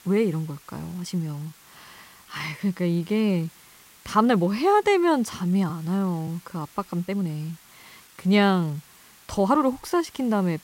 왜 이런 걸까요? 하시며. 아 그러니까 이게 다음날 뭐 해야 되면 잠이 안 와요. 그 압박감 때문에. 그냥 더 하루를 혹사시킨 다음에